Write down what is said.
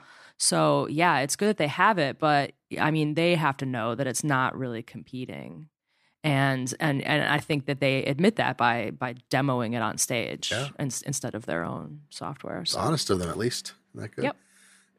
So, yeah, it's good that they have it. But, I mean, they have to know that it's not really competing. And and and I think that they admit that by, by demoing it on stage yeah. and, instead of their own software, so. honest of them at least. That good? Yep.